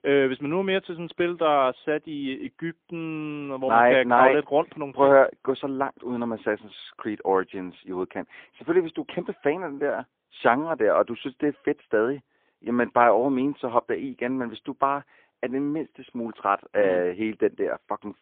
Øh, hvis man nu er mere til sådan et spil, der er sat i Ægypten, hvor nej, man kan kravle lidt rundt på nogle ting. Prøv at høre. Ting. gå så langt uden om Assassin's Creed Origins i hovedet Selvfølgelig, hvis du er kæmpe fan af den der genre der, og du synes, det er fedt stadig. Jamen, bare all means, så hop der i igen. Men hvis du bare er den mindste smule træt af mm. hele den der fucking